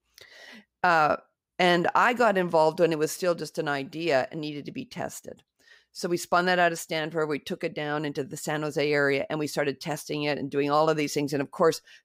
Uh, and I got involved when it was still just an idea and needed to be tested. So we spun that out of Stanford. We took it down into the San Jose area, and we started testing it and doing all of these things. And of course,